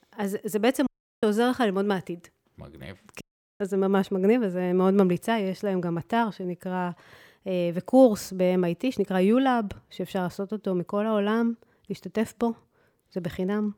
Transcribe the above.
אז זה בעצם שעוזר לך ללמוד מהעתיד. מגניב. כן, אז זה ממש מגניב, וזה מאוד ממליצה, יש להם גם אתר שנקרא... וקורס ב-MIT שנקרא u שאפשר לעשות אותו מכל העולם, להשתתף פה, זה בחינם.